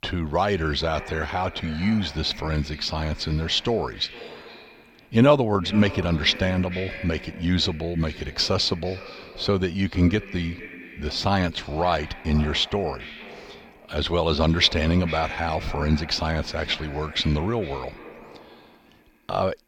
to writers out there how to use this forensic science in their stories. In other words, make it understandable, make it usable, make it accessible, so that you can get the the science right in your story, as well as understanding about how forensic science actually works in the real world. Uh,